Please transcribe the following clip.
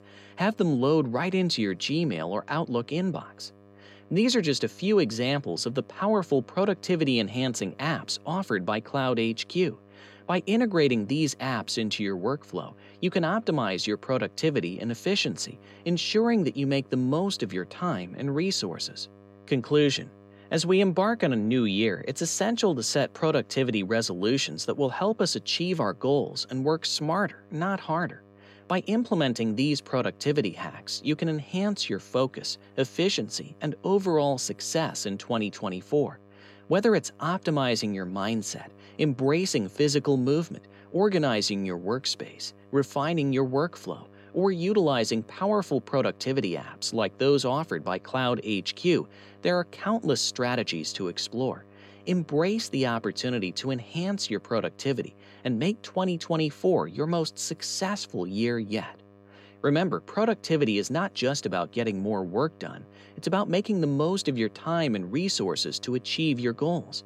Have them load right into your Gmail or Outlook inbox. These are just a few examples of the powerful productivity enhancing apps offered by CloudHQ. By integrating these apps into your workflow, you can optimize your productivity and efficiency, ensuring that you make the most of your time and resources. Conclusion. As we embark on a new year, it's essential to set productivity resolutions that will help us achieve our goals and work smarter, not harder by implementing these productivity hacks, you can enhance your focus, efficiency, and overall success in 2024. Whether it's optimizing your mindset, embracing physical movement, organizing your workspace, refining your workflow, or utilizing powerful productivity apps like those offered by CloudHQ, there are countless strategies to explore. Embrace the opportunity to enhance your productivity and make 2024 your most successful year yet. Remember, productivity is not just about getting more work done, it's about making the most of your time and resources to achieve your goals.